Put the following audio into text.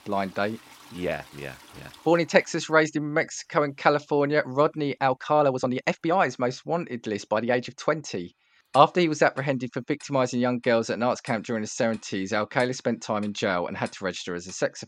blind date. Yeah, yeah, yeah. Born in Texas, raised in Mexico and California, Rodney Alcala was on the FBI's most wanted list by the age of twenty. After he was apprehended for victimising young girls at an arts camp during the 70s, Alcala spent time in jail and had to register as a sex